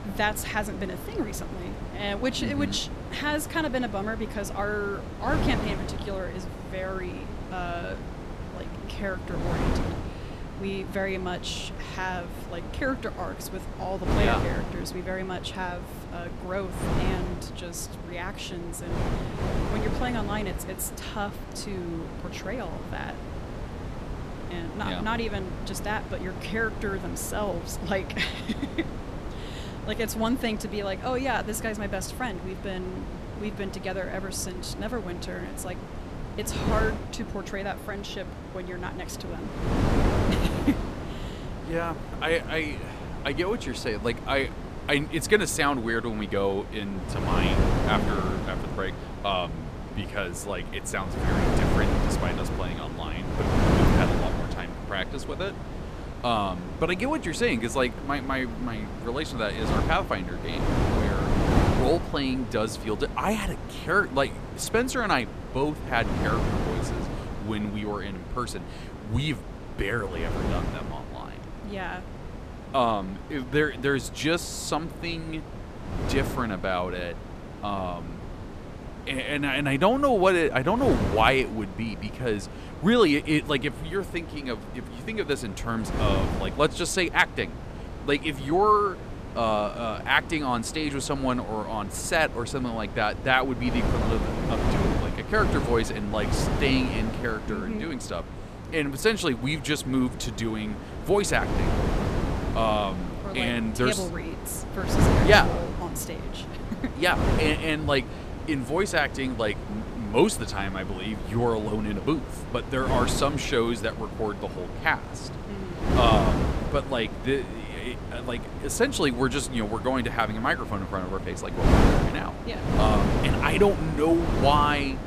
that hasn't been a thing recently, uh, which, mm-hmm. which has kind of been a bummer because our, our campaign in particular is very uh, like character oriented. We very much have like character arcs with all the player yeah. characters. We very much have uh, growth and just reactions. And when you're playing online, it's it's tough to portray all of that. And not yeah. not even just that, but your character themselves, like, like it's one thing to be like, oh yeah, this guy's my best friend. We've been we've been together ever since Neverwinter, and it's like, it's hard to portray that friendship when you're not next to them. yeah, I I I get what you're saying. Like I I, it's gonna sound weird when we go into mine after mm-hmm. after the break. Um because like it sounds very different despite us playing online but we've had a lot more time to practice with it um, but i get what you're saying because like my, my my relation to that is our pathfinder game where role playing does feel di- i had a character like spencer and i both had character voices when we were in person we've barely ever done them online yeah um there there's just something different about it um and, and, and I don't know what it... I don't know why it would be because, really, it, it like, if you're thinking of... If you think of this in terms of, like, let's just say acting. Like, if you're uh, uh acting on stage with someone or on set or something like that, that would be the equivalent of, of doing, like, a character voice and, like, staying in character mm-hmm. and doing stuff. And, essentially, we've just moved to doing voice acting. Um, or, like, and table there's... reads versus actual yeah. on stage. yeah. And, and like... In voice acting, like m- most of the time, I believe you're alone in a booth. But there are some shows that record the whole cast. Mm-hmm. Um, but like the it, it, like, essentially, we're just you know we're going to having a microphone in front of our face, like what we're doing right now. Yeah. Um, and I don't know why